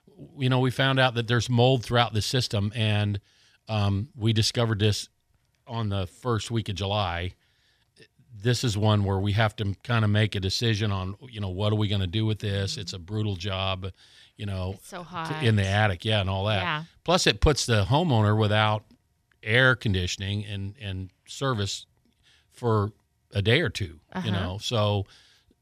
you know we found out that there's mold throughout the system and um, we discovered this on the first week of july this is one where we have to kind of make a decision on, you know, what are we going to do with this? Mm-hmm. It's a brutal job, you know, so hot. T- in the attic, yeah, and all that. Yeah. Plus, it puts the homeowner without air conditioning and, and service for a day or two, uh-huh. you know. So,